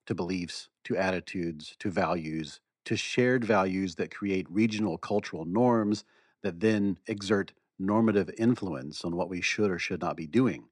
to beliefs to attitudes to values to shared values that create regional cultural norms that then exert normative influence on what we should or should not be doing.